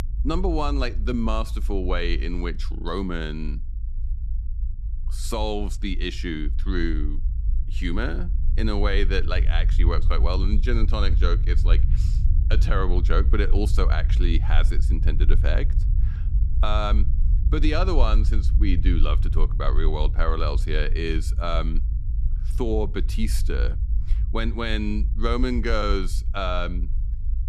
number one, like the masterful way in which Roman solves the issue through humor in a way that, like, actually works quite well. And the gin and tonic joke is like a terrible joke, but it also actually has its intended effect. Um, but the other one, since we do love to talk about real world parallels here, is um, Thor Batista. When when Roman goes, um,